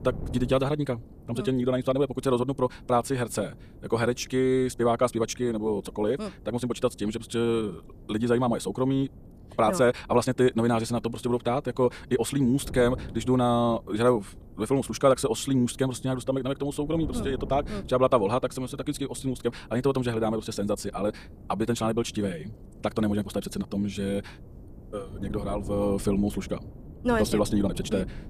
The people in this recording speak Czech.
tak jdi dělat zahradníka. Tam se no. tě nikdo na nic ptát nebude. Pokud se rozhodnu pro práci herce, jako herečky, zpěváka, zpěvačky nebo cokoliv, no. tak musím počítat s tím, že prostě lidi zajímá moje soukromí, práce jo. a vlastně ty novináři se na to prostě budou ptát, jako i oslým můstkem, když jdu na, když hraju ve filmu Služka, tak se oslým můstkem prostě nějak k tomu soukromí, prostě jo. je to tak, jo. třeba byla ta volha, tak jsem se taky vždycky oslým ústkem, A není to o tom, že hledáme prostě senzaci, ale aby ten článek byl čtivý, tak to nemůžeme postavit přece na tom, že e, někdo hrál v filmu Služka. No to si vlastně nikdo nepřečte. Mm.